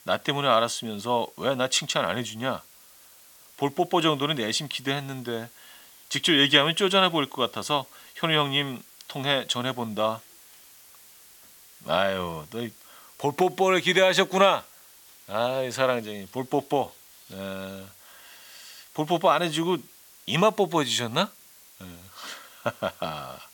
나 때문에 알았으면서 왜나 칭찬 안 해주냐? 볼뽀뽀 정도는 내심 기대했는데 직접 얘기하면 쪼잔해 보일 것 같아서 현우 형님, 통해 전해본다. 아유, 너 볼뽀뽀를 기대하셨구나. 아, 사랑쟁이 볼뽀뽀. 볼뽀뽀 안해주고 이마뽀뽀해주셨나?